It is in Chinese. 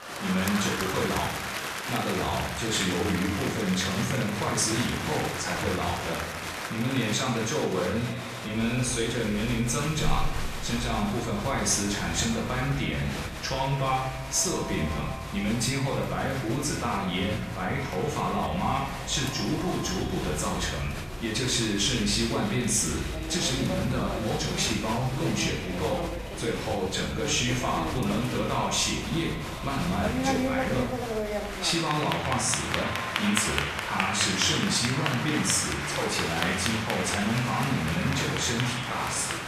你们就不会老。那个老就是由于部分成分坏死以后才会老的。你们脸上的皱纹，你们随着年龄增长，身上部分坏死产生的斑点、疮疤、色变等，你们今后的白胡子大爷、白头发老妈是逐步逐步的造成，也就是瞬息万变死。致使你们的某种细胞供血不够，最后整个须发不能得到血液，慢慢就白了。细胞老化死了，因此它是瞬息万变死，凑起来今后才能把你们这个身体大死